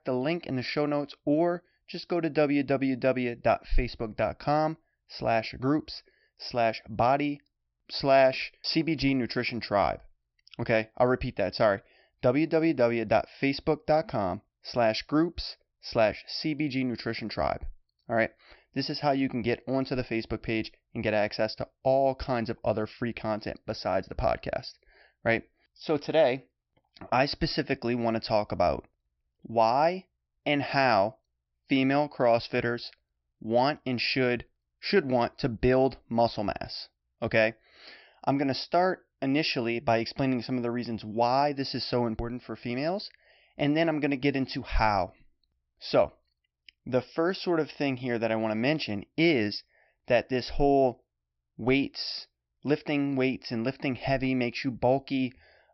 the link in the show notes or just go to www.facebook.com slash groups body slash cbg nutrition tribe Okay. I'll repeat that. Sorry. www.facebook.com slash groups slash CBG nutrition tribe. All right. This is how you can get onto the Facebook page and get access to all kinds of other free content besides the podcast. Right. So today I specifically want to talk about why and how female CrossFitters want and should, should want to build muscle mass. Okay. I'm going to start. Initially, by explaining some of the reasons why this is so important for females, and then I'm going to get into how. So, the first sort of thing here that I want to mention is that this whole weights, lifting weights, and lifting heavy makes you bulky